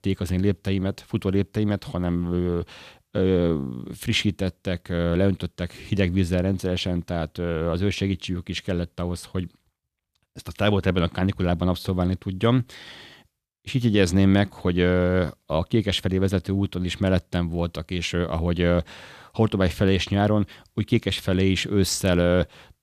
az én lépteimet, futó lépteimet, hanem ö, ö, frissítettek, leöntöttek hideg vízzel rendszeresen, tehát az ő segítségük is kellett ahhoz, hogy ezt a távolt ebben a kánikulában abszolválni tudjam. És így jegyezném meg, hogy a kékes felé vezető úton is mellettem voltak, és ahogy Hortobágy felé és nyáron, úgy kékes felé is ősszel